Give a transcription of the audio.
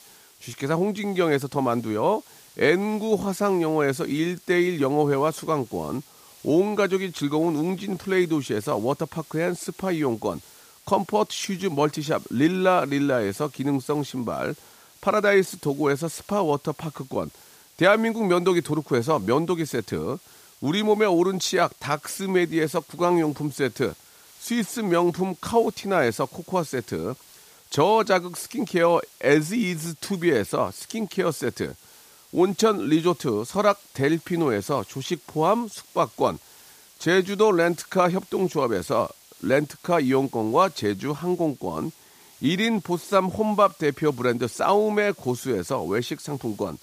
주식회사 홍진경에서 더만두요 엔구 화상 영어에서 1대1 영어 회화 수강권 온 가족이 즐거운 웅진 플레이도시에서 워터파크 앤 스파 이용권 컴포트 슈즈 멀티샵 릴라 릴라에서 기능성 신발 파라다이스 도구에서 스파 워터파크권 대한민국 면도기 도르쿠에서 면도기 세트 우리 몸의 오른치약 닥스메디에서 구강용품 세트 스위스 명품 카오티나에서 코코아 세트 저자극 스킨케어 에즈이즈투비에서 스킨케어 세트 온천리조트, 설악 델피노에서 조식 포함 숙박권, 제주도 렌트카 협동조합에서 렌트카 이용권과 제주 항공권, 1인 보쌈 혼밥 대표 브랜드 싸움의 고수에서 외식 상품권,